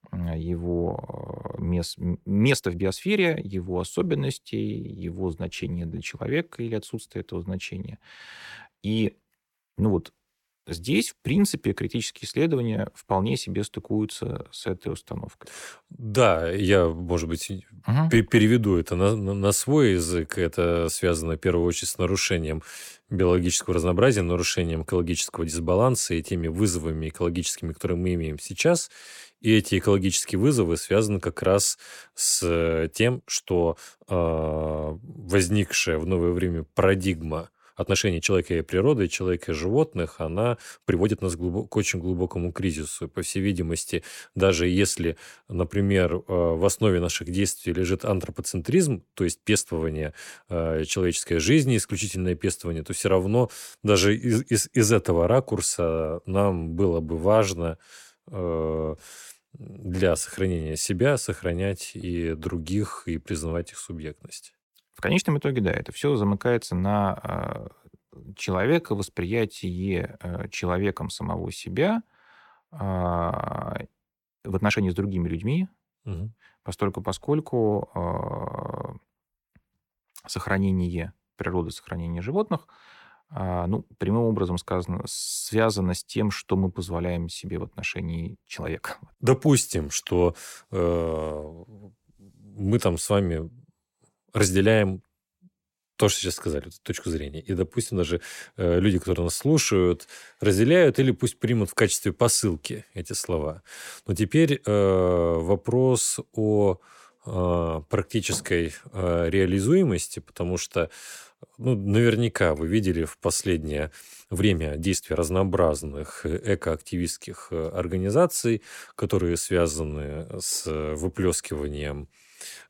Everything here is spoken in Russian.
его место в биосфере, его особенности, его значение для человека или отсутствие этого значения. И ну вот здесь, в принципе, критические исследования вполне себе стыкуются с этой установкой. Да, я, может быть, угу. переведу это на свой язык. Это связано, в первую очередь, с нарушением биологического разнообразия, нарушением экологического дисбаланса и теми вызовами экологическими, которые мы имеем сейчас. И эти экологические вызовы связаны как раз с тем, что э, возникшая в новое время парадигма отношений человека и природы, человека и животных, она приводит нас к очень глубокому кризису. По всей видимости, даже если, например, в основе наших действий лежит антропоцентризм, то есть пествование человеческой жизни, исключительное пествование, то все равно даже из, из-, из этого ракурса нам было бы важно для сохранения себя сохранять и других, и признавать их субъектность. В конечном итоге, да, это все замыкается на человека, восприятие человеком самого себя в отношении с другими людьми, угу. поскольку сохранение природы, сохранение животных, ну, прямым образом сказано, связано с тем, что мы позволяем себе в отношении человека. Допустим, что мы там с вами... Разделяем то, что сейчас сказали, точку зрения. И допустим, даже люди, которые нас слушают, разделяют или пусть примут в качестве посылки эти слова. Но теперь вопрос о практической реализуемости, потому что ну, наверняка вы видели в последнее время действия разнообразных экоактивистских организаций, которые связаны с выплескиванием